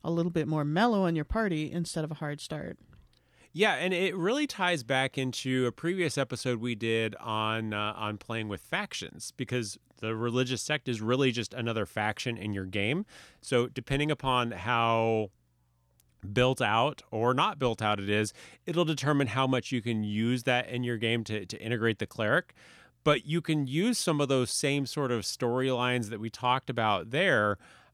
a little bit more mellow on your party instead of a hard start yeah and it really ties back into a previous episode we did on uh, on playing with factions because the religious sect is really just another faction in your game so depending upon how built out or not built out it is it'll determine how much you can use that in your game to, to integrate the cleric but you can use some of those same sort of storylines that we talked about there